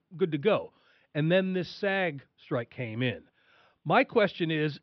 good to go. And then this SAG strike came in. My question is: